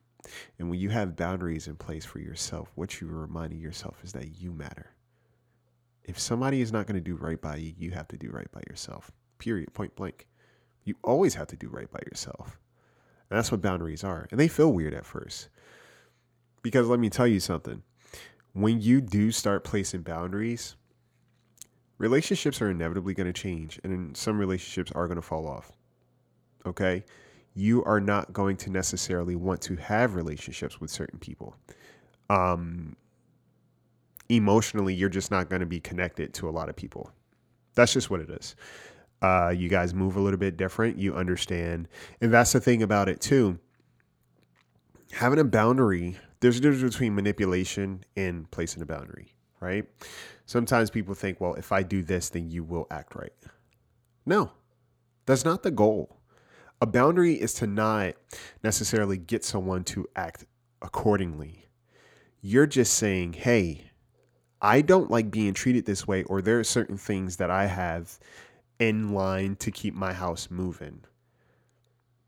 And when you have boundaries in place for yourself, what you're reminding yourself is that you matter. If somebody is not going to do right by you, you have to do right by yourself, period, point blank. You always have to do right by yourself. And that's what boundaries are. And they feel weird at first. Because let me tell you something when you do start placing boundaries, Relationships are inevitably going to change, and in some relationships are going to fall off. Okay. You are not going to necessarily want to have relationships with certain people. Um, emotionally, you're just not going to be connected to a lot of people. That's just what it is. Uh, you guys move a little bit different. You understand. And that's the thing about it, too. Having a boundary, there's a difference between manipulation and placing a boundary. Right? Sometimes people think, well, if I do this, then you will act right. No, that's not the goal. A boundary is to not necessarily get someone to act accordingly. You're just saying, hey, I don't like being treated this way, or there are certain things that I have in line to keep my house moving.